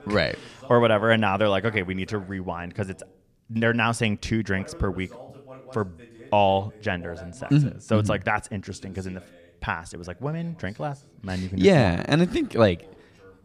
right, or whatever. And now they're like, okay, we need to rewind because it's, they're now saying two drinks per week for all genders and sexes. Mm-hmm. So mm-hmm. it's like, that's interesting because in the, Past, it was like women drink less, men. You can yeah, and I think like